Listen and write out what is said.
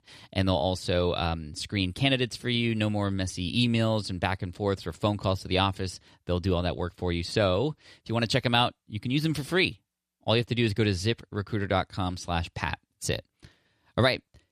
And they'll also um, screen candidates for you, no more messy emails and back and forth or phone calls to the office. They'll do all that work for you. So if you want to check them out, you can use them for free. All you have to do is go to ziprecruiter.com slash Pat, that's it. All right,